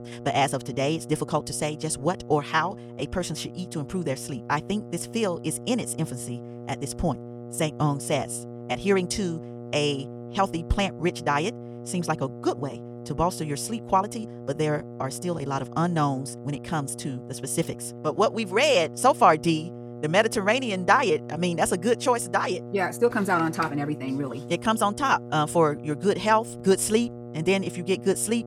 But as of today, it's difficult to say just what or how. A person should eat to improve their sleep. I think this field is in its infancy at this point, St. Ong says. Adhering to a healthy, plant rich diet seems like a good way to bolster your sleep quality, but there are still a lot of unknowns when it comes to the specifics. But what we've read so far, D. The Mediterranean diet, I mean, that's a good choice diet. Yeah, it still comes out on top and everything, really. It comes on top uh, for your good health, good sleep. And then if you get good sleep,